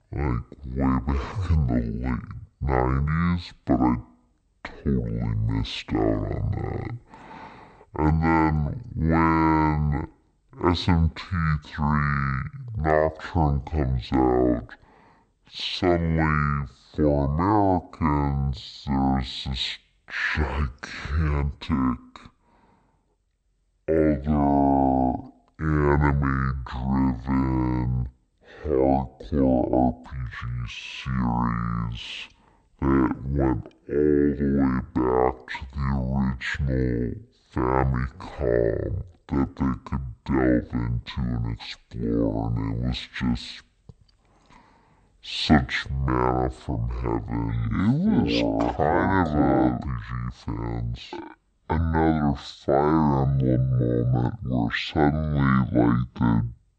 like way back in the late 90s, but I totally missed out on that and then when smt3 nocturne comes out suddenly for americans there's this gigantic other anime driven hardcore rpg series that went all the way back to the original famicom that they could delve into and explore and it was just such mana from heaven it for was kind hardcore of a, rpg fans another fire emblem moment where suddenly like the